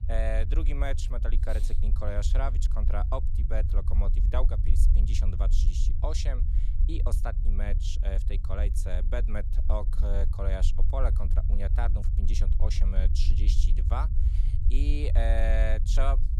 Drugi mecz Metallica Recycling Kolejarz Rawicz kontra Optibet Lokomotiv Pils 52-38. I ostatni mecz w tej kolejce Bedmet Ok Kolejarz Opole kontra Unia Tarnów 58-32. I e, trzeba